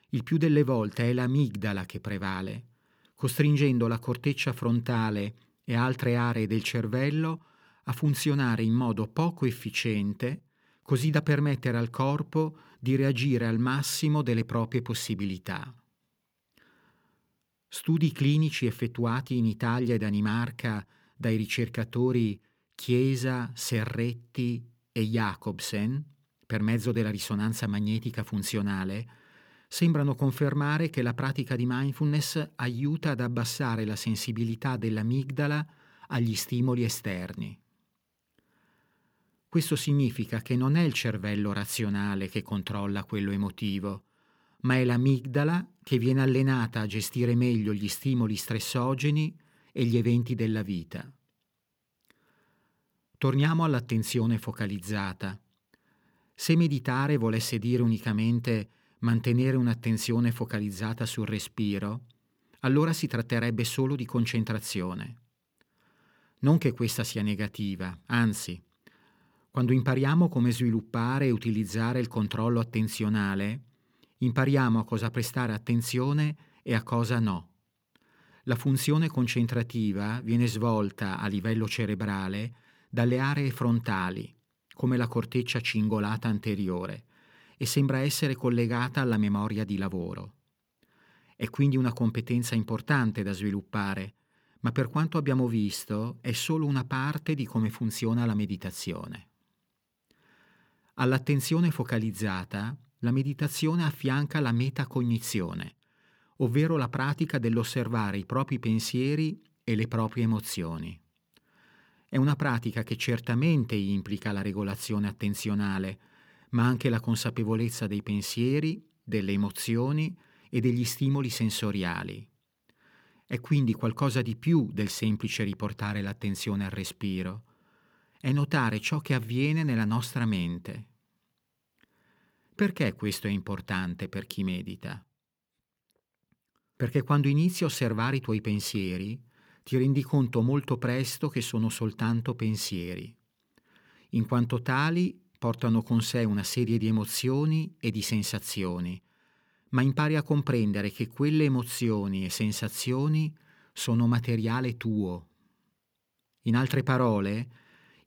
il più delle volte è la migdala che prevale, costringendo la corteccia frontale e altre aree del cervello a funzionare in modo poco efficiente, così da permettere al corpo di reagire al massimo delle proprie possibilità. Studi clinici effettuati in Italia e Danimarca dai ricercatori Chiesa, Serretti e Jacobsen, per mezzo della risonanza magnetica funzionale, sembrano confermare che la pratica di mindfulness aiuta ad abbassare la sensibilità dell'amigdala agli stimoli esterni. Questo significa che non è il cervello razionale che controlla quello emotivo, ma è l'amigdala che viene allenata a gestire meglio gli stimoli stressogeni e gli eventi della vita. Torniamo all'attenzione focalizzata. Se meditare volesse dire unicamente mantenere un'attenzione focalizzata sul respiro, allora si tratterebbe solo di concentrazione. Non che questa sia negativa, anzi, quando impariamo come sviluppare e utilizzare il controllo attenzionale, impariamo a cosa prestare attenzione e a cosa no. La funzione concentrativa viene svolta a livello cerebrale dalle aree frontali, come la corteccia cingolata anteriore e sembra essere collegata alla memoria di lavoro. È quindi una competenza importante da sviluppare, ma per quanto abbiamo visto è solo una parte di come funziona la meditazione. All'attenzione focalizzata, la meditazione affianca la metacognizione, ovvero la pratica dell'osservare i propri pensieri e le proprie emozioni. È una pratica che certamente implica la regolazione attenzionale, ma anche la consapevolezza dei pensieri, delle emozioni e degli stimoli sensoriali. È quindi qualcosa di più del semplice riportare l'attenzione al respiro, è notare ciò che avviene nella nostra mente. Perché questo è importante per chi medita? Perché quando inizi a osservare i tuoi pensieri, ti rendi conto molto presto che sono soltanto pensieri. In quanto tali, portano con sé una serie di emozioni e di sensazioni, ma impari a comprendere che quelle emozioni e sensazioni sono materiale tuo. In altre parole,